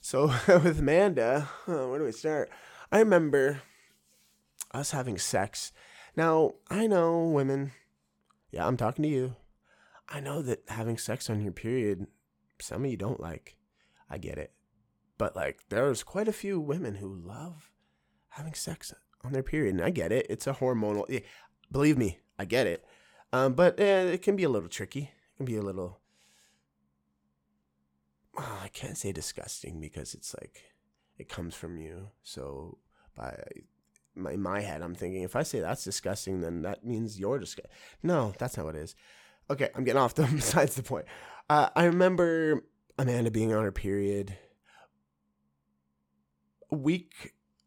So with Amanda, where do we start? I remember us having sex. Now, I know women, yeah, I'm talking to you. I know that having sex on your period, some of you don't like. I get it. But like there's quite a few women who love having sex on their period. And I get it. It's a hormonal. Believe me, I get it. Um, but yeah, it can be a little tricky it can be a little oh, i can't say disgusting because it's like it comes from you so by in my, my head i'm thinking if i say that's disgusting then that means you're disgusting no that's not what it is okay i'm getting off them, besides the point uh, i remember amanda being on her period a week